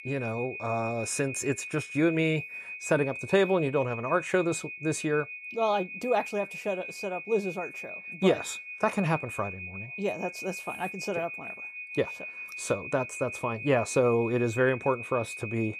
you know, uh, since it's just you and me setting up the table, and you don't have an art show this this year. Well, I do actually have to shut up, set up Liz's art show. But yes, that can happen Friday morning. Yeah, that's that's fine. I can set it up whenever. Yeah. So, so that's that's fine. Yeah. So it is very important for us to be